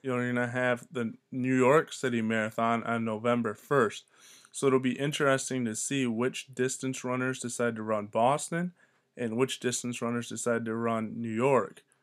You're going to have the New York City Marathon on November 1st. So it'll be interesting to see which distance runners decide to run Boston and which distance runners decide to run New York.